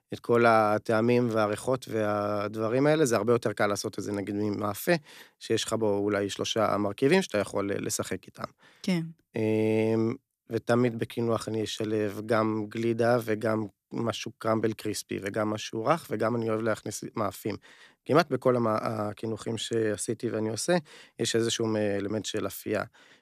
את כל הטעמים והעריכות והדברים האלה, זה הרבה יותר קל לעשות את זה נגיד ממאפה, שיש לך בו אולי שלושה מרכיבים שאתה יכול לשחק איתם. כן. ותמיד בקינוח אני אשלב גם גלידה וגם... משהו קרמבל קריספי וגם משהו רך וגם אני אוהב להכניס מאפים. כמעט בכל הקינוחים המ- שעשיתי ואני עושה, יש איזשהו מ- אלמנט של אפייה.